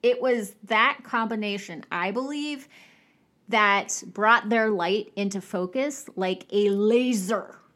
It was that combination, I believe, that brought their light into focus like a laser.